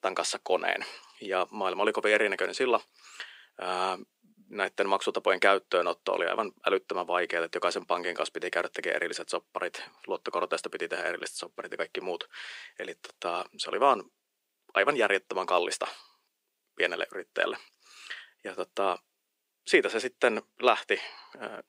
kanssa koneen. Ja maailma oli kovin erinäköinen silloin näiden maksutapojen käyttöönotto oli aivan älyttömän vaikeaa, että jokaisen pankin kanssa piti käydä tekemään erilliset sopparit. Luottokortteista piti tehdä erilliset sopparit ja kaikki muut. Eli tota, se oli vaan aivan järjettömän kallista pienelle yrittäjälle. Ja tota, siitä se sitten lähti.